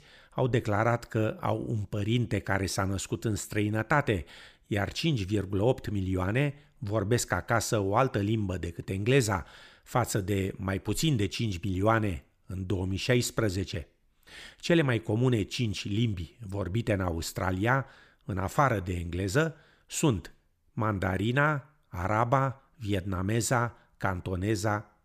au declarat că au un părinte care s-a născut în străinătate, iar 5,8 milioane vorbesc acasă o altă limbă decât engleza, față de mai puțin de 5 milioane în 2016. Cele mai comune cinci limbi vorbite în Australia, în afară de engleză, sunt mandarina, araba, vietnameza, cantoneza